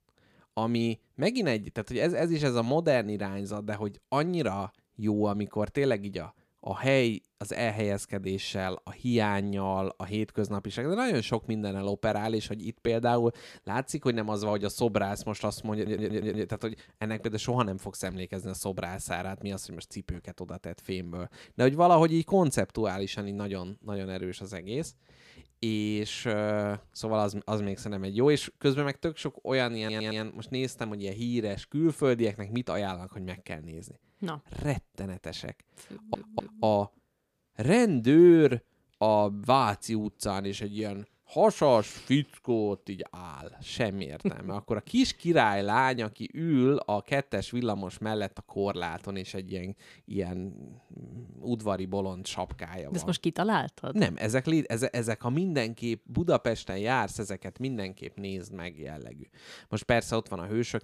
ami megint egy, tehát hogy ez, ez is ez a modern irányzat, de hogy annyira jó, amikor tényleg így a a hely, az elhelyezkedéssel, a hiányjal, a hétköznapiság, de nagyon sok minden eloperál, és hogy itt például látszik, hogy nem az, vagy, hogy a szobrász most azt mondja, tehát hogy ennek például soha nem fogsz emlékezni a szobrászárát, mi az, hogy most cipőket oda tett fémből. De hogy valahogy így konceptuálisan nagyon-nagyon erős az egész, és uh, szóval az, az még szerintem egy jó, és közben meg tök sok olyan ilyen, most néztem, hogy ilyen híres külföldieknek mit ajánlanak, hogy meg kell nézni. No. Rettenetesek a rendőr a Váci utcán és egy ilyen hasas fickót így áll. Semmi értelme. Akkor a kis király lány, aki ül a kettes villamos mellett a korláton, és egy ilyen, ilyen udvari bolond sapkája De van. De most kitaláltad? Nem, ezek, lé, eze, ezek ha mindenképp Budapesten jársz, ezeket mindenképp nézd meg jellegű. Most persze ott van a